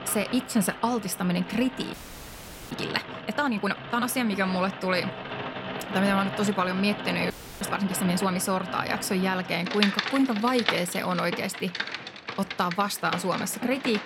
se itsensä altistaminen kritiikille, tämä on, niin on asia, mikä mulle tuli, tai mitä mä oon nyt tosi paljon miettinyt just varsinkin se meidän Suomi Sortaa-jakson jälkeen, kuinka, kuinka vaikea se on oikeasti ottaa vastaan Suomessa